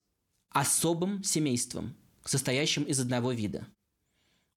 особым семейством, состоящим из одного вида.